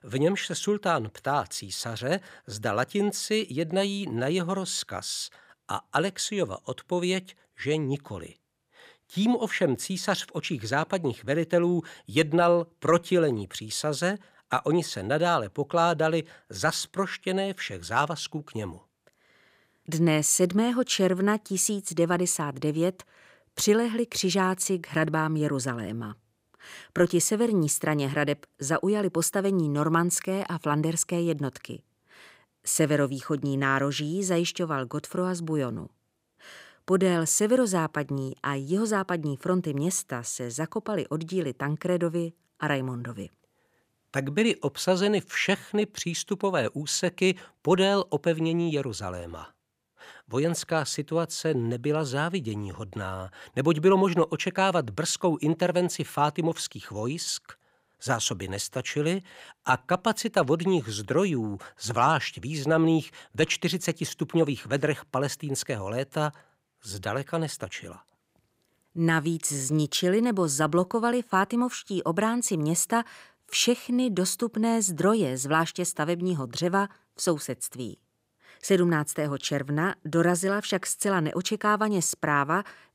v němž se sultán ptá císaře, zda latinci jednají na jeho rozkaz, a Alexiova odpověď, že nikoli. Tím ovšem císař v očích západních velitelů jednal protilení přísaze a oni se nadále pokládali za sproštěné všech závazků k němu. Dne 7. června 1099 přilehli křižáci k hradbám Jeruzaléma. Proti severní straně hradeb zaujali postavení normandské a flanderské jednotky. Severovýchodní nároží zajišťoval Godfroa z Bujonu. Podél severozápadní a jihozápadní fronty města se zakopaly oddíly Tankredovi a Raimondovi. Tak byly obsazeny všechny přístupové úseky podél opevnění Jeruzaléma vojenská situace nebyla záviděníhodná, neboť bylo možno očekávat brzkou intervenci fátimovských vojsk, zásoby nestačily a kapacita vodních zdrojů, zvlášť významných ve 40-stupňových vedrech palestínského léta, zdaleka nestačila. Navíc zničili nebo zablokovali fátimovští obránci města všechny dostupné zdroje, zvláště stavebního dřeva, v sousedství. 17. června dorazila však zcela neočekávaně zpráva,